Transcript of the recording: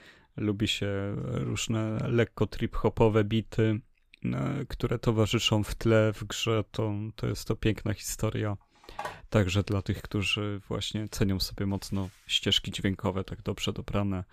lubi się różne lekko trip-hopowe bity, które towarzyszą w tle w grze. To, to jest to piękna historia. Także dla tych, którzy właśnie cenią sobie mocno ścieżki dźwiękowe, tak dobrze dobrane.